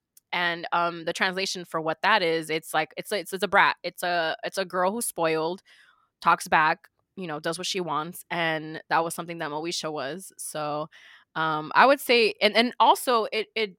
And um, the translation for what that is, it's like it's a, it's, a, it's a brat. It's a it's a girl who's spoiled, talks back, you know, does what she wants. And that was something that Moesha was. So um, I would say and, and also it it